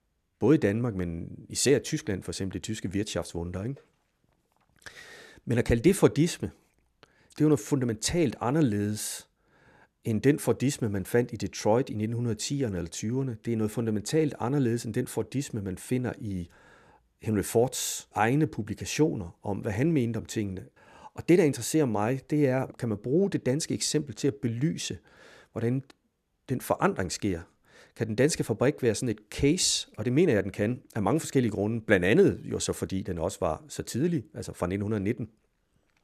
Både i Danmark, men især i Tyskland, for eksempel det tyske virtschaftsvunder. Men at kalde det for disme, det er jo noget fundamentalt anderledes end den fordisme, man fandt i Detroit i 1910'erne eller 20'erne. Det er noget fundamentalt anderledes end den fordisme, man finder i Henry Ford's egne publikationer om, hvad han mente om tingene. Og det, der interesserer mig, det er, kan man bruge det danske eksempel til at belyse, hvordan den forandring sker. Kan den danske fabrik være sådan et case, og det mener jeg, at den kan, af mange forskellige grunde. Blandt andet jo så, fordi den også var så tidlig, altså fra